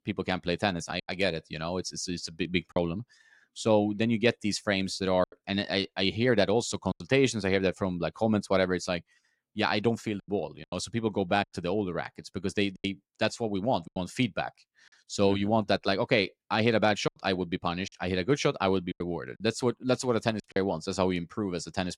People can't play tennis. I, I get it, you know, it's, it's, it's a big, big problem so then you get these frames that are and I, I hear that also consultations i hear that from like comments whatever it's like yeah i don't feel the ball you know so people go back to the older rackets because they they that's what we want we want feedback so you want that like okay i hit a bad shot i would be punished i hit a good shot i would be rewarded that's what that's what a tennis player wants that's how we improve as a